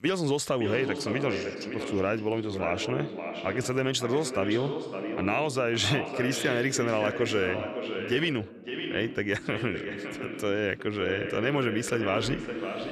videl som zostavu, hej, tak som videl, že čo to chcú hrať, bolo mi to zvláštne. Ale keď sa ten Manchester zostavil a naozaj, že Christian Eriksen hral akože devinu, hej, tak ja že to je akože, to nemôže myslieť vážne.